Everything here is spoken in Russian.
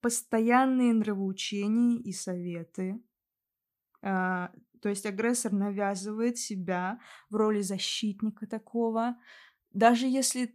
постоянные нравоучения и советы а, то есть агрессор навязывает себя в роли защитника такого даже если